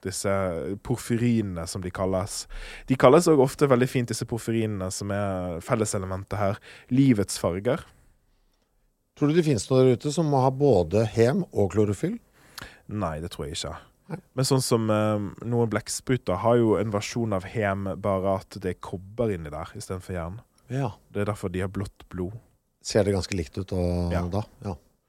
disse porfyrinene som de kalles. De kalles også ofte veldig fint, disse porfyrinene som er felleselementet her. Livets farger. Tror du de finnes noe der ute som har både hem og klorofyll? Nei, det tror jeg ikke. Nei. Men sånn som ø, noen blekkspruter har jo en versjon av hem, bare at det er kobber inni der. I for ja. Det er derfor de har blått blod. Ser det ganske likt ut og, ja. da? Ja. Mm.